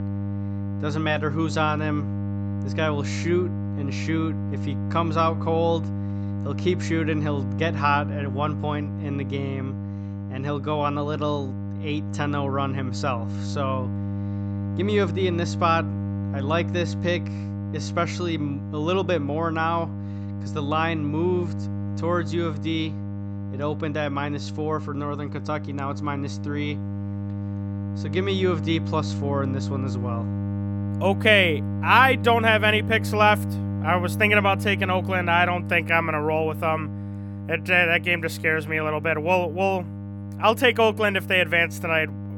Doesn't matter who's on him. This guy will shoot and shoot. If he comes out cold, he'll keep shooting. He'll get hot at one point in the game and he'll go on a little 8 10 run himself. So give me U of D in this spot. I like this pick, especially a little bit more now. Cause the line moved towards U of D. It opened at minus four for Northern Kentucky. Now it's minus three. So give me U of D plus four in this one as well. Okay, I don't have any picks left. I was thinking about taking Oakland. I don't think I'm gonna roll with them. It, that game just scares me a little bit. We'll, will I'll take Oakland if they advance tonight.